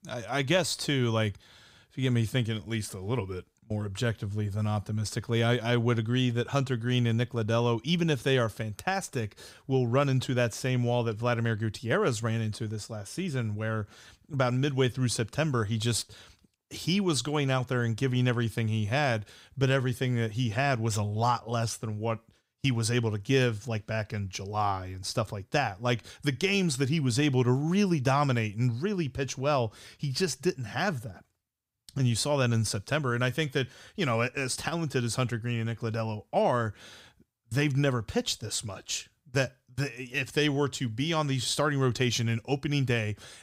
I, I guess, too, like if you get me thinking at least a little bit more objectively than optimistically, I, I would agree that Hunter Green and Nick Ladello, even if they are fantastic, will run into that same wall that Vladimir Gutierrez ran into this last season, where about midway through September, he just. He was going out there and giving everything he had, but everything that he had was a lot less than what he was able to give like back in July and stuff like that. Like the games that he was able to really dominate and really pitch well, he just didn't have that. And you saw that in September. And I think that, you know, as talented as Hunter Green and Nick are, they've never pitched this much that if they were to be on the starting rotation in opening day